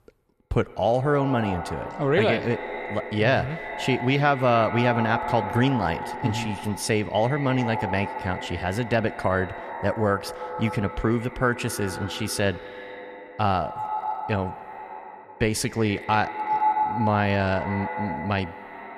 put all her own money into it. Oh, really? Get, it, yeah. Mm-hmm. She we have uh we have an app called Greenlight, and mm-hmm. she can save all her money like a bank account. She has a debit card that works. You can approve the purchases, and she said, "Uh, you know, basically, I, my, uh, m- m- my."